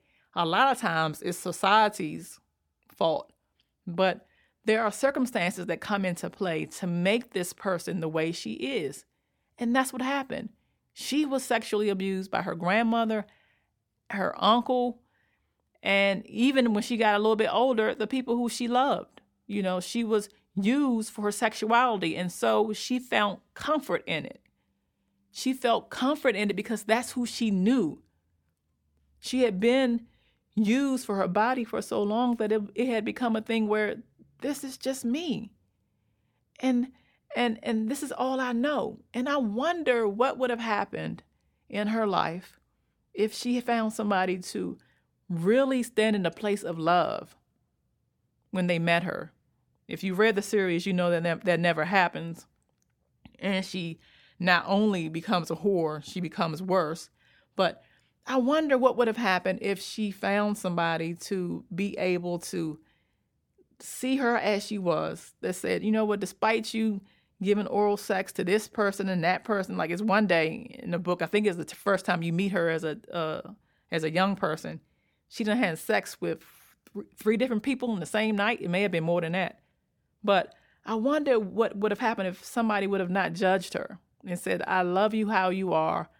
A lot of times it's society's fault, but there are circumstances that come into play to make this person the way she is. And that's what happened. She was sexually abused by her grandmother, her uncle, and even when she got a little bit older, the people who she loved you know she was used for her sexuality and so she found comfort in it she felt comfort in it because that's who she knew she had been used for her body for so long that it, it had become a thing where this is just me and and and this is all i know and i wonder what would have happened in her life if she had found somebody to really stand in a place of love when they met her if you read the series, you know that that never happens. And she not only becomes a whore; she becomes worse. But I wonder what would have happened if she found somebody to be able to see her as she was. That said, you know what? Despite you giving oral sex to this person and that person, like it's one day in the book. I think it's the first time you meet her as a uh, as a young person. She's done had sex with th- three different people in the same night. It may have been more than that. But I wonder what would have happened if somebody would have not judged her and said I love you how you are